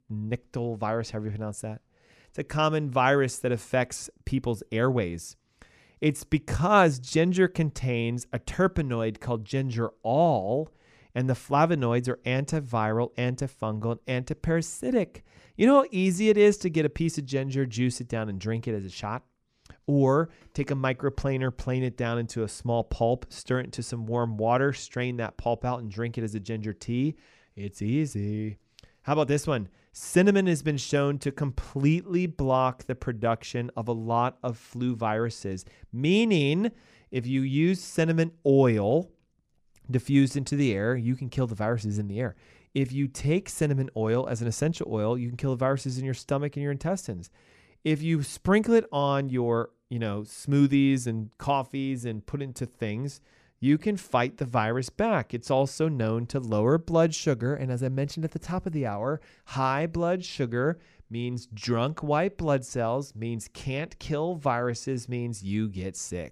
virus. Have you pronounced that? It's a common virus that affects people's airways. It's because ginger contains a terpenoid called gingerol and the flavonoids are antiviral, antifungal and antiparasitic. You know how easy it is to get a piece of ginger, juice it down and drink it as a shot or take a microplaner, plane it down into a small pulp, stir it into some warm water, strain that pulp out and drink it as a ginger tea. It's easy how about this one cinnamon has been shown to completely block the production of a lot of flu viruses meaning if you use cinnamon oil diffused into the air you can kill the viruses in the air if you take cinnamon oil as an essential oil you can kill the viruses in your stomach and your intestines if you sprinkle it on your you know smoothies and coffees and put into things you can fight the virus back. It's also known to lower blood sugar. And as I mentioned at the top of the hour, high blood sugar means drunk white blood cells, means can't kill viruses, means you get